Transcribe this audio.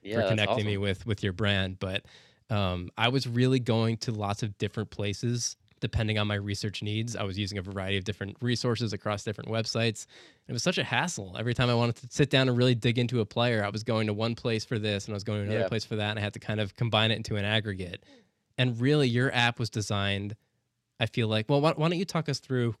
for connecting awesome. me with with your brand. But um, I was really going to lots of different places. Depending on my research needs, I was using a variety of different resources across different websites. It was such a hassle. Every time I wanted to sit down and really dig into a player, I was going to one place for this and I was going to another yeah. place for that. And I had to kind of combine it into an aggregate. And really, your app was designed, I feel like. Well, wh- why don't you talk us through